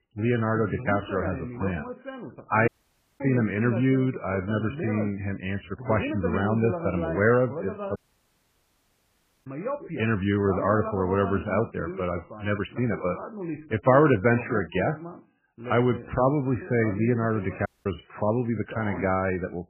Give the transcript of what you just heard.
Leonardo DiCaprio has a plan. I've seen him interviewed. I've never seen him answer questions around this that I'm aware of. If somebody's interview or the article or whatever's out there. But I've never seen it. But if I were to venture a guess, I would probably say Leonardo DiCaprio is probably the kind of guy that will